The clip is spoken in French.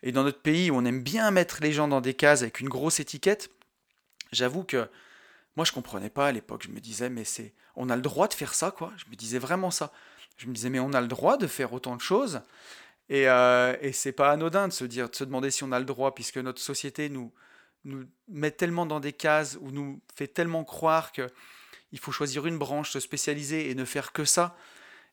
Et dans notre pays, où on aime bien mettre les gens dans des cases avec une grosse étiquette. J'avoue que, moi, je ne comprenais pas à l'époque, je me disais, mais c'est... on a le droit de faire ça, quoi, je me disais vraiment ça. Je me disais mais on a le droit de faire autant de choses et, euh, et c'est pas anodin de se dire, de se demander si on a le droit puisque notre société nous nous met tellement dans des cases ou nous fait tellement croire que il faut choisir une branche se spécialiser et ne faire que ça